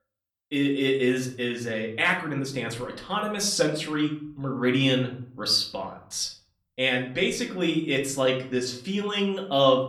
is, is an acronym that stands for Autonomous Sensory Meridian Response. And basically, it's like this feeling of